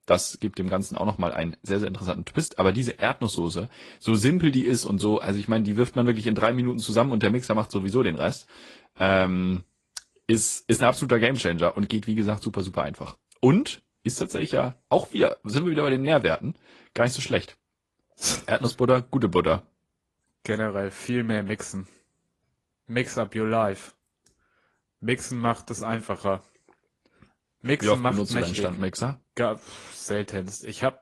Das gibt dem Ganzen auch nochmal einen sehr, sehr interessanten Twist. Aber diese Erdnusssoße, so simpel die ist und so, also ich meine, die wirft man wirklich in drei Minuten zusammen und der Mixer macht sowieso den Rest. Ähm. Ist, ist ein absoluter Gamechanger und geht, wie gesagt, super, super einfach. Und ist tatsächlich ja auch wieder, sind wir wieder bei den Nährwerten, gar nicht so schlecht. Erdnussbutter, gute Butter. Generell viel mehr Mixen. Mix up your life. Mixen macht das einfacher. Mixen wie oft macht das du du Seltenst. Ich hab